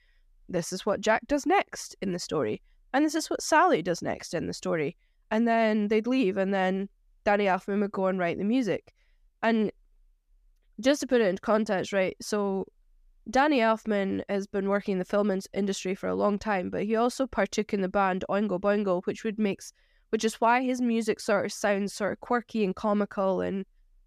this is what jack does next in the story and this is what Sally does next in the story, and then they'd leave, and then Danny Elfman would go and write the music. And just to put it into context, right? So Danny Elfman has been working in the film industry for a long time, but he also partook in the band Oingo Boingo, which would makes, which is why his music sort of sounds sort of quirky and comical, and